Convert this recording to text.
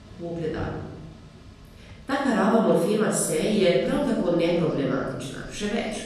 v ogledalu. Taka raba morfema se je prav tako neproblematična, še več.